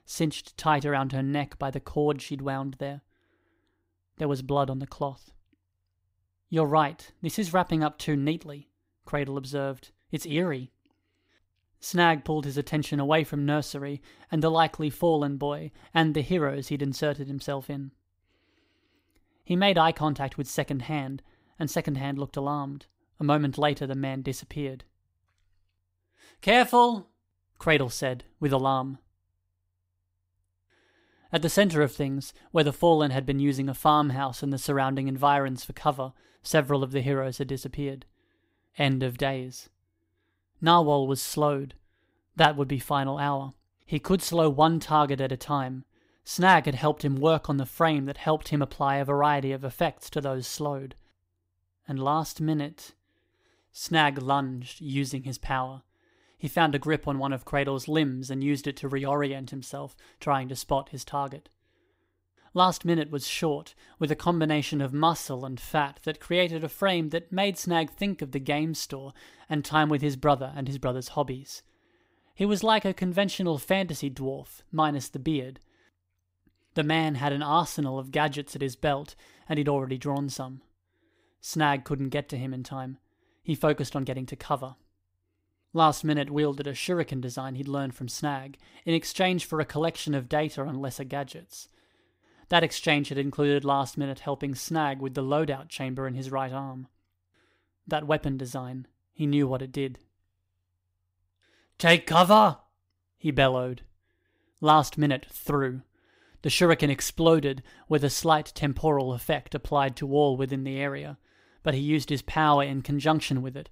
cinched tight around her neck by the cord she'd wound there there was blood on the cloth you're right this is wrapping up too neatly cradle observed it's eerie Snag pulled his attention away from Nursery and the likely fallen boy and the heroes he'd inserted himself in. He made eye contact with Second Hand, and Second Hand looked alarmed. A moment later, the man disappeared. Careful! Cradle said, with alarm. At the center of things, where the fallen had been using a farmhouse and the surrounding environs for cover, several of the heroes had disappeared. End of days. Narwhal was slowed. That would be final hour. He could slow one target at a time. Snag had helped him work on the frame that helped him apply a variety of effects to those slowed. And last minute Snag lunged, using his power. He found a grip on one of Cradle's limbs and used it to reorient himself, trying to spot his target. Last Minute was short, with a combination of muscle and fat that created a frame that made Snag think of the game store and time with his brother and his brother's hobbies. He was like a conventional fantasy dwarf, minus the beard. The man had an arsenal of gadgets at his belt, and he'd already drawn some. Snag couldn't get to him in time. He focused on getting to cover. Last Minute wielded a shuriken design he'd learned from Snag in exchange for a collection of data on lesser gadgets. That exchange had included last minute helping Snag with the loadout chamber in his right arm. That weapon design, he knew what it did. Take cover! he bellowed. Last minute, through. The shuriken exploded with a slight temporal effect applied to all within the area, but he used his power in conjunction with it,